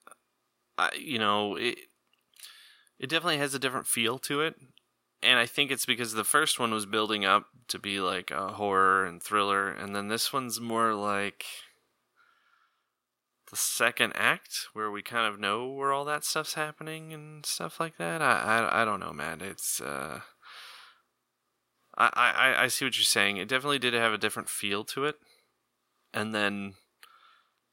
you know it it definitely has a different feel to it and I think it's because the first one was building up to be like a horror and thriller and then this one's more like the second act where we kind of know where all that stuff's happening and stuff like that i I, I don't know man it's uh I, I I see what you're saying it definitely did have a different feel to it and then